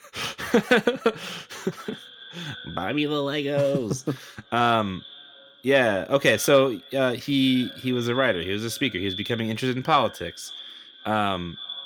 buy me the legos um yeah okay so uh he he was a writer he was a speaker he was becoming interested in politics um